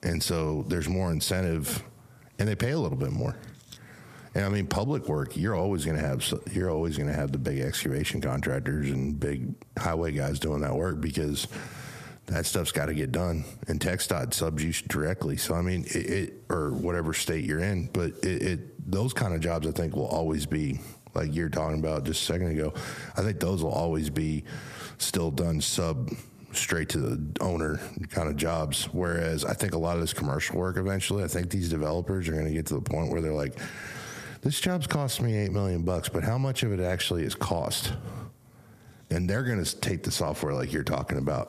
And so there's more incentive, and they pay a little bit more. And I mean, public work you're always going to have you're always going to have the big excavation contractors and big highway guys doing that work because that stuff's gotta get done and text dot subs use directly. So I mean it, it or whatever state you're in, but it, it those kind of jobs I think will always be like you're talking about just a second ago. I think those will always be still done sub straight to the owner kind of jobs. Whereas I think a lot of this commercial work eventually, I think these developers are going to get to the point where they're like, this job's cost me eight million bucks, but how much of it actually is cost? And they're gonna take the software like you're talking about,